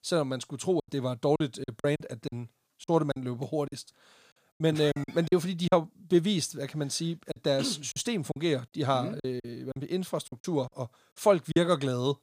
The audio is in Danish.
selvom man skulle tro, at det var et dårligt brand, at den sorte mand løber hurtigst. Men, øhm, men, det er jo fordi, de har bevist, hvad kan man sige, at deres system fungerer. De har mm-hmm. øh, infrastruktur, og folk virker glade.